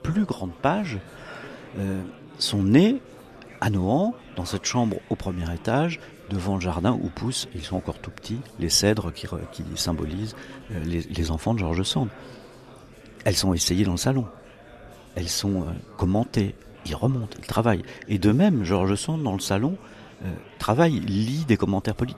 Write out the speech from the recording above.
plus grandes pages euh, sont nées. À Nohant, dans cette chambre au premier étage, devant le jardin où poussent, ils sont encore tout petits, les cèdres qui, re, qui symbolisent les, les enfants de Georges Sand. Elles sont essayées dans le salon, elles sont commentées, ils remontent, ils travaillent. Et de même, Georges Sand, dans le salon, travaille, lit des commentaires